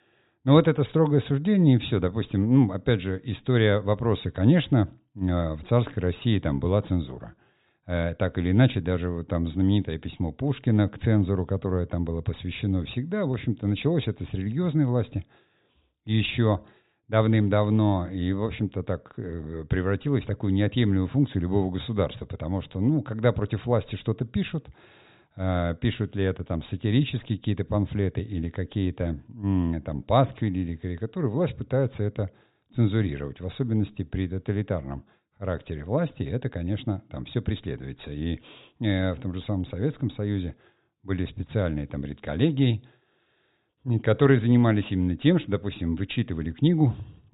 Но вот это строгое суждение, и все, допустим, ну, опять же, история вопроса, конечно, в царской России там была цензура. Так или иначе, даже вот там знаменитое письмо Пушкина к цензору, которое там было посвящено всегда, в общем-то, началось это с религиозной власти и еще давным-давно, и, в общем-то, так превратилось в такую неотъемлемую функцию любого государства, потому что, ну, когда против власти что-то пишут, пишут ли это там сатирические какие-то панфлеты или какие-то там пасквили или карикатуры, власть пытается это цензурировать, В особенности при тоталитарном характере власти это, конечно, там все преследуется. И в том же самом Советском Союзе были специальные там редколлегии, которые занимались именно тем, что, допустим, вычитывали книгу